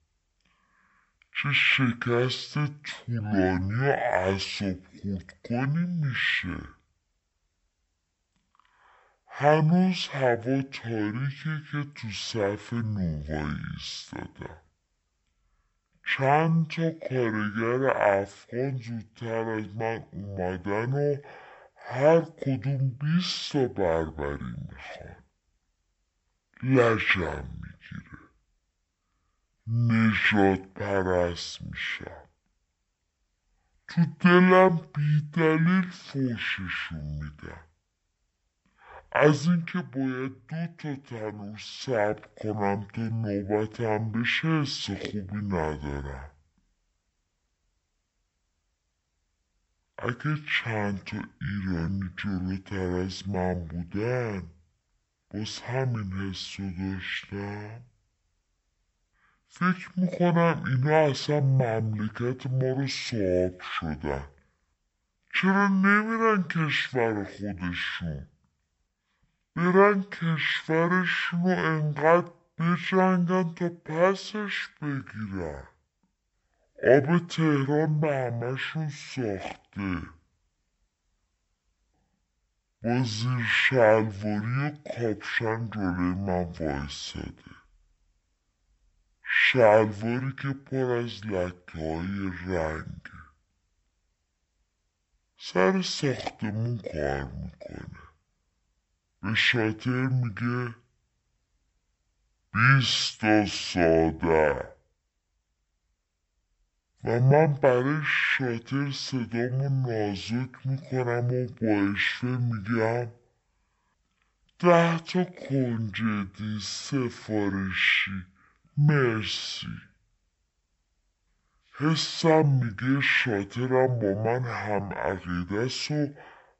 چه شکست طولانی و عصب خورد کنی میشه. هنوز هوا تاریکه که تو صف نووایی ایستادم. چند تا کارگر افغان زودتر از من اومدن و هر کدوم بیست تا بربری میخوان. لجم میگیره. نجات پرست میشم. تو دلم بی دلیل فوششون میدم. از اینکه باید دو تا تنور سب کنم تا نوبتم بشه حس خوبی ندارم. اگه چند تا ایرانی جلوتر از من بودن باز همین حس داشتم؟ فکر میکنم اینا اصلا مملکت ما رو صاحب شدن چرا نمیرن کشور خودشون برن کشورشون رو انقدر بجنگن تا پسش بگیرن آب تهران به همشون ساخته با زیر شلواری و کاپشن روله من وایساده شلواری که پر از لکه های رنگه سر ساختمون کار میکنه به شاتر میگه بیستا ساده و من برای شاتر صدامو نازک میکنم و با اشوه میگم ده تا کنجدی سفارشی مرسی حسم میگه شاترم با من هم عقیده است و